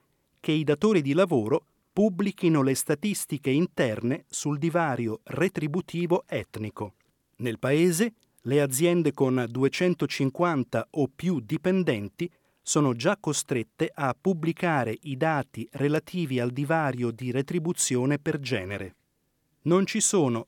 che i datori di lavoro pubblichino le statistiche interne sul divario retributivo etnico. Nel Paese le aziende con 250 o più dipendenti sono già costrette a pubblicare i dati relativi al divario di retribuzione per genere. Non ci sono